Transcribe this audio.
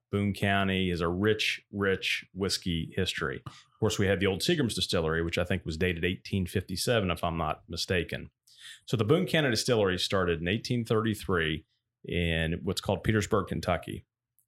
Boone County is a rich, rich whiskey history. Of course, we have the old Seagram's distillery, which I think was dated 1857, if I'm not mistaken. So, the Boone County Distillery started in 1833 in what's called Petersburg, Kentucky.